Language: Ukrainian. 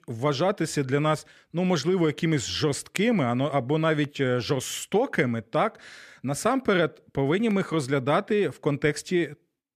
вважатися для нас, ну можливо, якимись жорсткими, або навіть жорстокими, так насамперед повинні ми їх розглядати в контексті